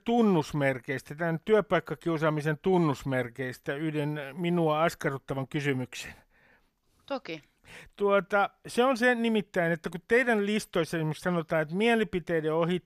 tunnusmerkeistä, tämän työpaikkakiusaamisen tunnusmerkeistä, yhden minua askarruttavan kysymyksen? Toki, Tuota, se on se nimittäin, että kun teidän listoissa sanotaan, että mielipiteiden